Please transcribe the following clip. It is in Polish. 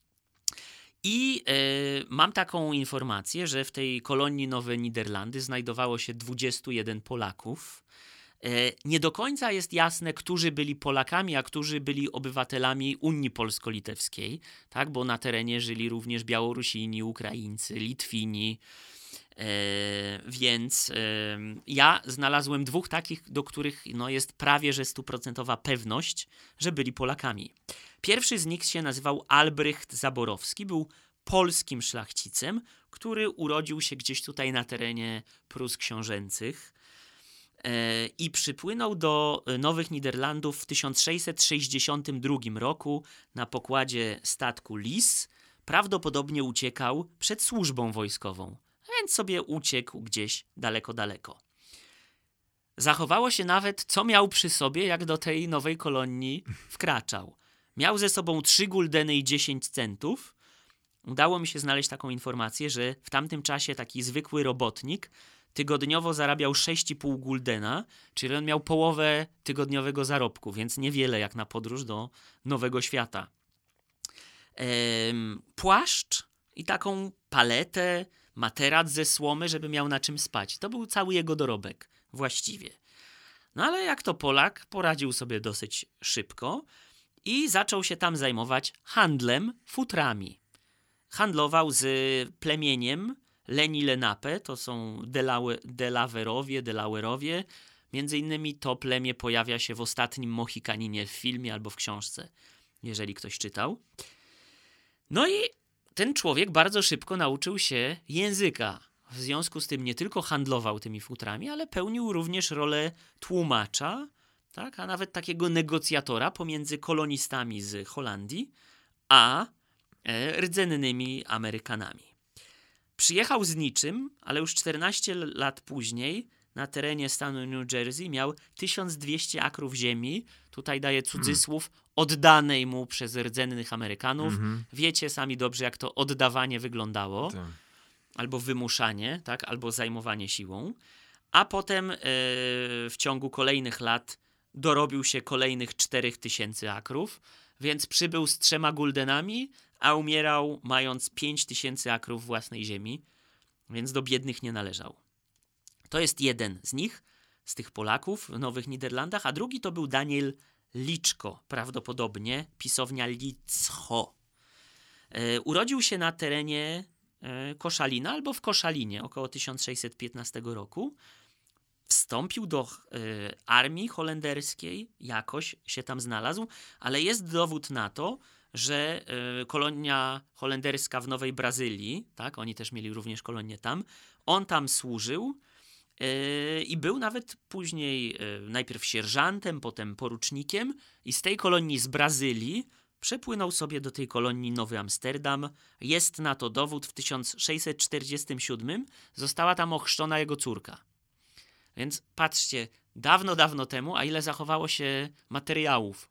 I mam taką informację, że w tej kolonii Nowe Niderlandy znajdowało się 21 Polaków. Nie do końca jest jasne, którzy byli Polakami, a którzy byli obywatelami Unii Polsko-Litewskiej, tak? bo na terenie żyli również Białorusini, Ukraińcy, Litwini. E, więc e, ja znalazłem dwóch takich, do których no, jest prawie że stuprocentowa pewność, że byli Polakami. Pierwszy z nich się nazywał Albrecht Zaborowski, był polskim szlachcicem, który urodził się gdzieś tutaj na terenie Prus Książęcych e, i przypłynął do Nowych Niderlandów w 1662 roku na pokładzie statku Lis. Prawdopodobnie uciekał przed służbą wojskową. Sobie uciekł gdzieś daleko daleko. Zachowało się nawet, co miał przy sobie, jak do tej nowej kolonii wkraczał. Miał ze sobą 3 guldeny i 10 centów, udało mi się znaleźć taką informację, że w tamtym czasie taki zwykły robotnik tygodniowo zarabiał 6,5 guldena, czyli on miał połowę tygodniowego zarobku, więc niewiele jak na podróż do Nowego Świata. Płaszcz i taką paletę teraz ze słomy, żeby miał na czym spać. To był cały jego dorobek, właściwie. No ale jak to Polak, poradził sobie dosyć szybko i zaczął się tam zajmować handlem futrami. Handlował z plemieniem Leni Lenape, to są Delaware'owie, Delawerowie. De Między innymi to plemię pojawia się w ostatnim mohikaninie w filmie albo w książce, jeżeli ktoś czytał. No i. Ten człowiek bardzo szybko nauczył się języka. W związku z tym nie tylko handlował tymi futrami, ale pełnił również rolę tłumacza, tak? a nawet takiego negocjatora pomiędzy kolonistami z Holandii a e, rdzennymi Amerykanami. Przyjechał z niczym, ale już 14 lat później na terenie stanu New Jersey miał 1200 akrów ziemi. Tutaj daje cudzysłów. Hmm oddanej mu przez rdzennych Amerykanów. Mm-hmm. Wiecie sami dobrze jak to oddawanie wyglądało. Tak. Albo wymuszanie, tak, albo zajmowanie siłą. A potem yy, w ciągu kolejnych lat dorobił się kolejnych 4000 akrów, więc przybył z trzema guldenami, a umierał mając 5000 akrów własnej ziemi, więc do biednych nie należał. To jest jeden z nich, z tych Polaków w Nowych Niderlandach, a drugi to był Daniel Liczko, prawdopodobnie pisownia Litzho. E, urodził się na terenie e, Koszalina, albo w Koszalinie około 1615 roku. Wstąpił do e, armii holenderskiej, jakoś się tam znalazł, ale jest dowód na to, że e, kolonia holenderska w Nowej Brazylii tak, oni też mieli również kolonię tam on tam służył. I był nawet później, najpierw sierżantem, potem porucznikiem, i z tej kolonii z Brazylii przepłynął sobie do tej kolonii Nowy Amsterdam. Jest na to dowód w 1647. Została tam ochrzczona jego córka. Więc patrzcie, dawno, dawno temu, a ile zachowało się materiałów,